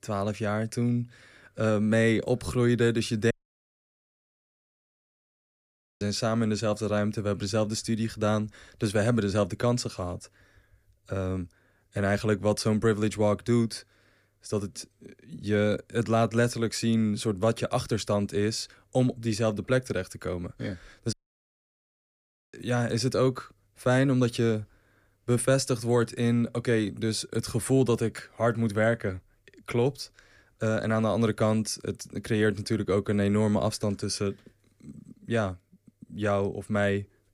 twaalf jaar toen uh, mee opgroeide. Dus je denkt zijn samen in dezelfde ruimte, we hebben dezelfde studie gedaan. Dus we hebben dezelfde kansen gehad. Um, en eigenlijk wat zo'n Privilege Walk doet. Dus dat het, je, het laat letterlijk zien soort wat je achterstand is om op diezelfde plek terecht te komen. Yeah. Dus ja, is het ook fijn omdat je bevestigd wordt in, oké, okay, dus het gevoel dat ik hard moet werken klopt. Uh, en aan de andere kant, het creëert natuurlijk ook een enorme afstand tussen ja, jou of mij